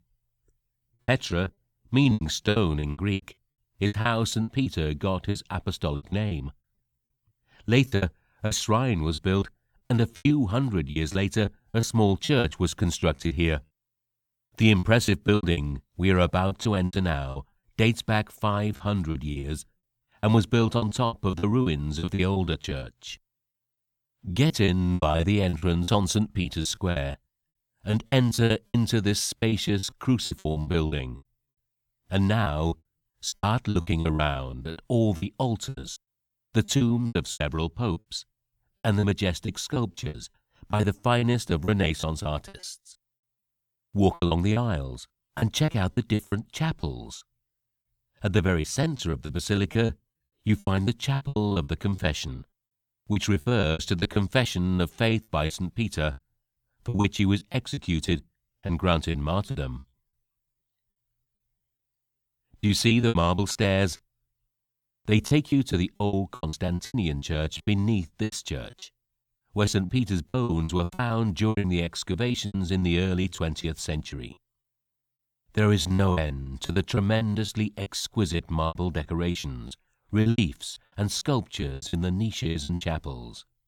Petra, meaning stone in Greek, is how St. Peter got his apostolic name. Later, a shrine was built, and a few hundred years later, a small church was constructed here. The impressive building we are about to enter now dates back 500 years and was built on top of the ruins of the older church. Get in by the entrance on St Peter's Square and enter into this spacious cruciform building. And now start looking around at all the altars, the tombs of several popes and the majestic sculptures by the finest of renaissance artists. Walk along the aisles and check out the different chapels. At the very center of the basilica you find the Chapel of the Confession, which refers to the confession of faith by St. Peter for which he was executed and granted martyrdom. Do you see the marble stairs? They take you to the old Constantinian church beneath this church. Where St. Peter's bones were found during the excavations in the early 20th century. There is no end to the tremendously exquisite marble decorations, reliefs, and sculptures in the niches and chapels.